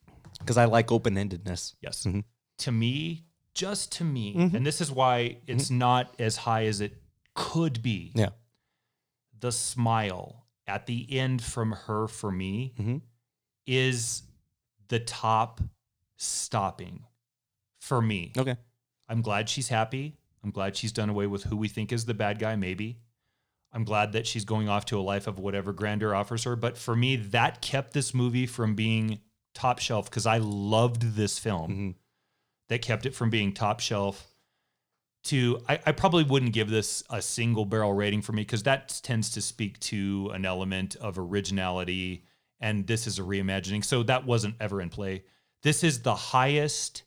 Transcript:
Because I like open endedness. Yes. Mm-hmm. To me, just to me, mm-hmm. and this is why it's mm-hmm. not as high as it could be. Yeah. The smile at the end from her for me mm-hmm. is the top stopping for me. Okay. I'm glad she's happy i'm glad she's done away with who we think is the bad guy maybe i'm glad that she's going off to a life of whatever grandeur offers her but for me that kept this movie from being top shelf because i loved this film mm-hmm. that kept it from being top shelf to I, I probably wouldn't give this a single barrel rating for me because that tends to speak to an element of originality and this is a reimagining so that wasn't ever in play this is the highest